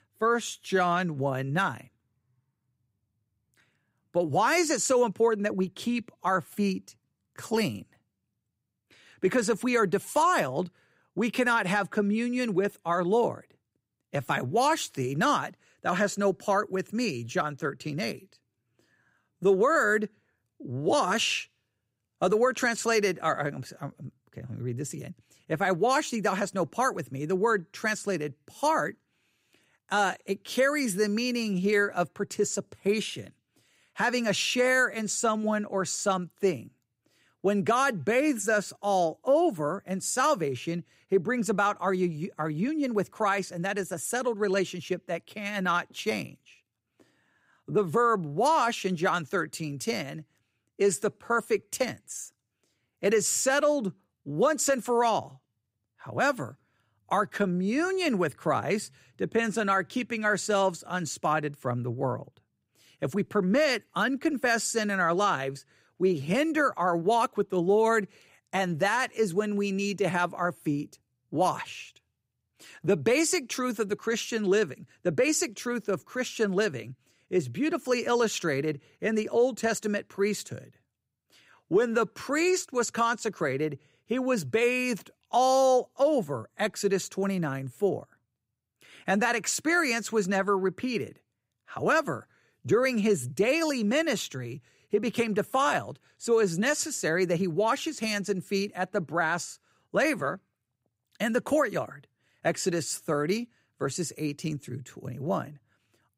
first john 1 9 but why is it so important that we keep our feet clean because if we are defiled we cannot have communion with our lord if i wash thee not thou hast no part with me john thirteen eight the word wash or the word translated or, or, okay let me read this again if i wash thee thou hast no part with me the word translated part uh, it carries the meaning here of participation having a share in someone or something when God bathes us all over in salvation, He brings about our, our union with Christ, and that is a settled relationship that cannot change. The verb wash in John 13 10 is the perfect tense. It is settled once and for all. However, our communion with Christ depends on our keeping ourselves unspotted from the world. If we permit unconfessed sin in our lives, we hinder our walk with the lord and that is when we need to have our feet washed the basic truth of the christian living the basic truth of christian living is beautifully illustrated in the old testament priesthood when the priest was consecrated he was bathed all over exodus 29 4 and that experience was never repeated however during his daily ministry he became defiled, so it is necessary that he wash his hands and feet at the brass laver and the courtyard. Exodus 30, verses 18 through 21.